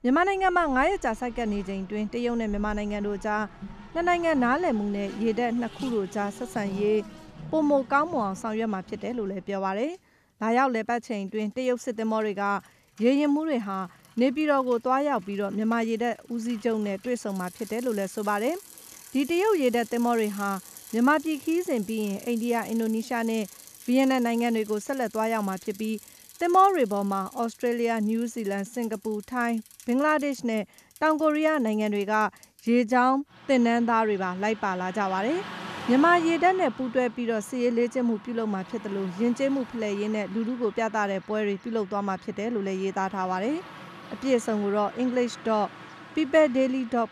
မြန်မာနိုင်ငံမှာ၅ရက်စာ సై ကတ်နေချိန်တွင်တရုတ်နဲ့မြန်မာနိုင်ငံတို့ကြားနှစ်နိုင်ငံနားလည်မှုနဲ့ရေဒက်နှစ်ခုတို့ကြားဆက်ဆံရေးပုံမကောင်းပုံအောင်ဆောင်ရွက်มาဖြစ်တယ်လို့လဲပြောပါရတယ်။လာရောက်လေပတ်ချိန်တွင်တရုတ်စစ်သည်တော်တွေကရေရင်မှုတွေဟာနေပြည်တော်ကိုတွားရောက်ပြီးတော့မြန်မာရေဒက်ဦးစည်းချုပ်နဲ့တွေ့ဆုံมาဖြစ်တယ်လို့လဲဆိုပါရတယ်။ဒီတရုတ်ရေဒက်တင်းမော်တွေဟာမြန်မာပြည်ခီးစဉ်ပြီးရင်အိန္ဒိယအင်ဒိုနီးရှားနဲ့ဗီယက်နမ်နိုင်ငံတွေကိုဆက်လက်တွားရောက်มาဖြစ်ပြီးတင်းမော်တွေပေါ်မှာအော်စတြေးလျနယူးဇီလန်စင်ကာပူထိုင်း Bangladesh နဲ့တောင်ကိုရီးယားနိုင်ငံတွေကရေကြောင်းတင်နန်းသားတွေပါလိုက်ပါလာကြပါတယ်မြန်မာရေတပ်နဲ့ပူးတွဲပြီးတော့စစ်ရေးလေ့ကျင့်မှုပြုလုပ်မှာဖြစ်တယ်လို့ယဉ်ကျေးမှုဖလှယ်ရေးနဲ့လူရုကိုပြသတဲ့ပွဲတွေပြုလုပ်သွားမှာဖြစ်တယ်လို့လည်းမျှော်လင့်ထားပါတယ်အပြည့်အစုံကိုတော့